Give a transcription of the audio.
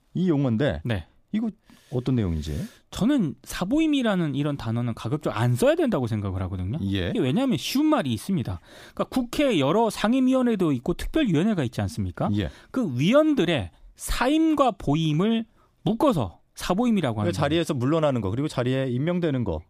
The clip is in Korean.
이 용어인데. 네. 이거 어떤 내용인지 저는 사보임이라는 이런 단어는 가급적 안 써야 된다고 생각을 하거든요. 예. 이게 왜냐하면 쉬운 말이 있습니다. 그러니까 국회 여러 상임위원회도 있고 특별위원회가 있지 않습니까? 예. 그 위원들의 사임과 보임을 묶어서 사보임이라고 하는 자리에서 물러나는 거 그리고 자리에 임명되는 거